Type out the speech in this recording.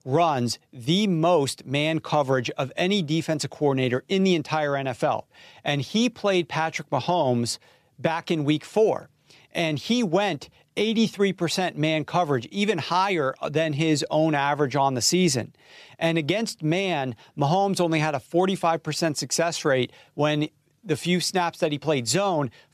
runs the most man coverage of any defensive coordinator in the entire NFL. And he played Patrick Mahomes back in week four. And he went 83% man coverage, even higher than his own average on the season. And against man, Mahomes only had a 45% success rate when the few snaps that he played zone